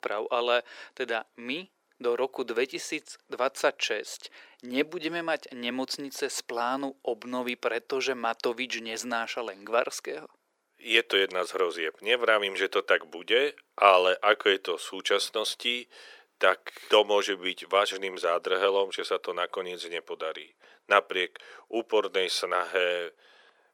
ale teda my do roku 2026 nebudeme mať nemocnice z plánu obnovy, pretože Matovič neznáša lengvarského. Je to jedna z hrozieb. Nevravím, že to tak bude, ale ako je to v súčasnosti, tak to môže byť vážnym zádrhelom, že sa to nakoniec nepodarí napriek úpornej snahe